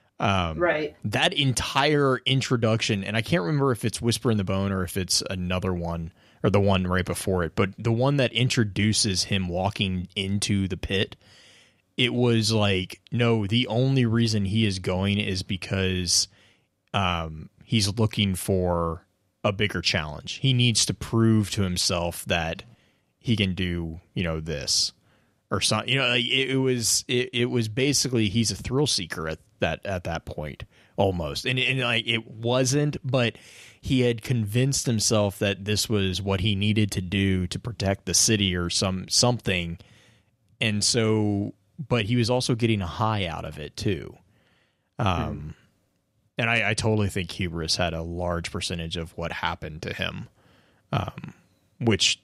that entire introduction and i can't remember if it's whisper in the bone or if it's another one or the one right before it but the one that introduces him walking into the pit it was like no the only reason he is going is because um, he's looking for a bigger challenge he needs to prove to himself that he can do, you know, this or something, you know, it, it was, it, it was basically, he's a thrill seeker at that, at that point almost. And and like it wasn't, but he had convinced himself that this was what he needed to do to protect the city or some something. And so, but he was also getting a high out of it too. Um, mm. and I, I totally think hubris had a large percentage of what happened to him. Um, which,